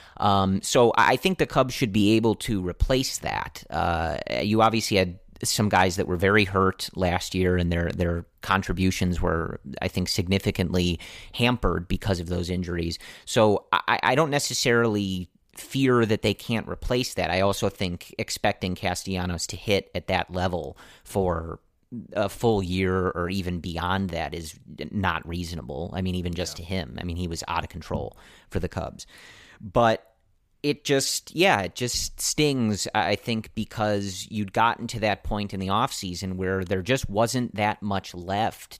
Um, so I think the Cubs should be able to replace that. Uh, you obviously had some guys that were very hurt last year, and their their contributions were I think significantly hampered because of those injuries. So I, I don't necessarily fear that they can't replace that. I also think expecting Castellanos to hit at that level for a full year or even beyond that is not reasonable. I mean, even just yeah. to him, I mean he was out of control for the Cubs but it just yeah it just stings i think because you'd gotten to that point in the off season where there just wasn't that much left